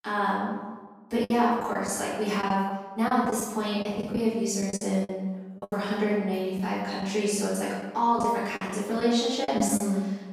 Um, but yeah, of course, like we have now at this point, I think we have users in over 195 countries so it's like all different kinds of relationships